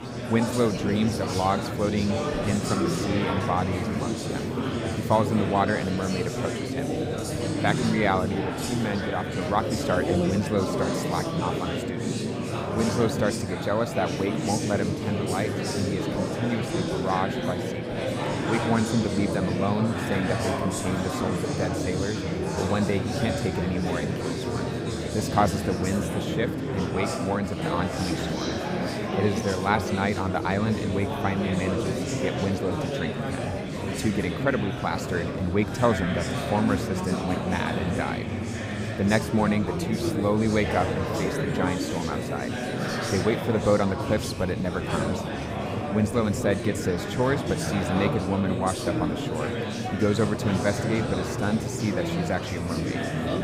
Winslow dreams of logs floating in from the sea and a body is amongst them. He falls in the water, and a mermaid approaches him. Back in reality, the two men get off to a rocky start and Winslow starts slacking off on his duty. Winslow starts to get jealous that Wake won't let him tend the light and he is continuously barraged by seagulls. Wake warns him to leave them alone, saying that they contain the souls of dead sailors, but one day he can't take it anymore and kills one. This causes the winds to shift and Wake warns of an oncoming storm. It is their last night on the island and Wake finally manages to get Winslow to drink with him. The two get incredibly plastered, and Wake tells him that the former assistant went mad and died. The next morning, the two slowly wake up and face the giant storm outside. They wait for the boat on the cliffs, but it never comes. Winslow instead gets to his chores, but sees a naked woman washed up on the shore. He goes over to investigate, but is stunned to see that she is actually a mermaid.